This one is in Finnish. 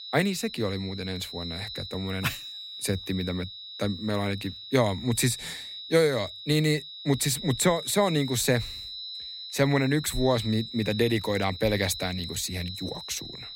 Ai niin, sekin oli muuten ensi vuonna ehkä tommonen setti, mitä me, tai meillä ainakin, joo, mutta siis, joo, joo, niin, niin mutta siis, mut se on se, niinku se semmoinen yksi vuosi, mitä dedikoidaan pelkästään niinku siihen juoksuun.